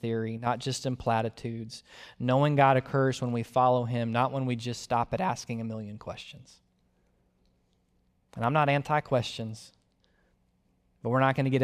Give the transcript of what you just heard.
not just in platitudes. Knowing God occurs when we follow Him, not when we just stop at asking a million questions. And I'm not anti questions, but we're not going to get